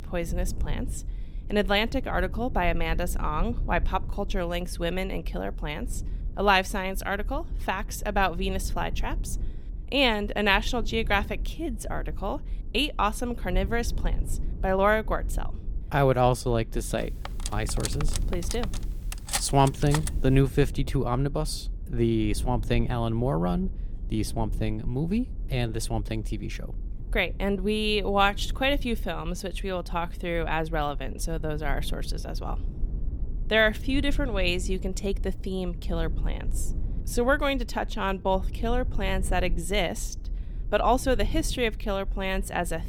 Poisonous Plants, an Atlantic article by Amanda Song, Why Pop Culture Links Women and Killer Plants, a live science article, Facts About Venus Flytraps, and a National Geographic Kids article, Eight Awesome Carnivorous Plants by Laura Gortzel. I would also like to cite my sources. Please do. Swamp Thing, The New 52 Omnibus, The Swamp Thing Alan Moore Run, The Swamp Thing Movie, and The Swamp Thing TV Show. Great. And we watched quite a few films, which we will talk through as relevant. So those are our sources as well. There are a few different ways you can take the theme killer plants. So, we're going to touch on both killer plants that exist, but also the history of killer plants as a